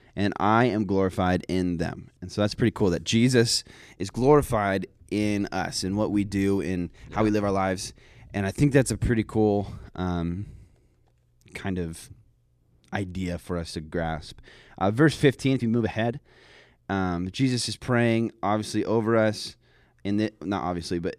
and I am glorified in them. And so that's pretty cool that Jesus is glorified in us, in what we do, in yeah. how we live our lives. And I think that's a pretty cool um, kind of idea for us to grasp uh, verse 15 if you move ahead um, jesus is praying obviously over us in the, not obviously but